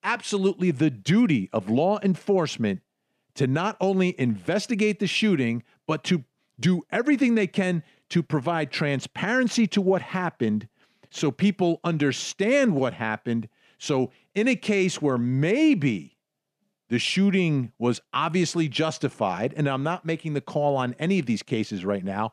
absolutely the duty of law enforcement to not only investigate the shooting, but to do everything they can to provide transparency to what happened so people understand what happened. So, in a case where maybe the shooting was obviously justified, and I'm not making the call on any of these cases right now.